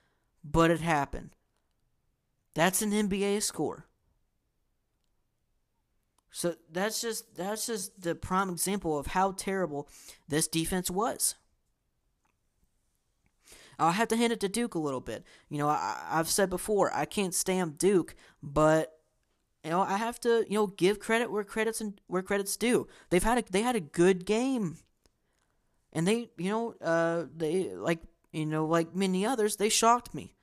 but it happened that's an nBA score. So that's just that's just the prime example of how terrible this defense was. I'll have to hand it to Duke a little bit. You know, I have said before, I can't stamp Duke, but you know I have to, you know, give credit where credits and where credit's due. They've had a they had a good game. And they, you know, uh, they like you know, like many others, they shocked me.